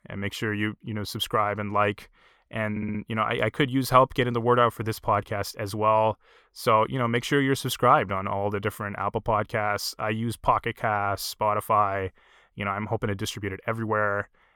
and make sure you you know subscribe and like. And you know I, I could use help getting the word out for this podcast as well. So you know make sure you're subscribed on all the different Apple podcasts. I use Pocket Cast, Spotify. You know, I'm hoping to distribute it everywhere,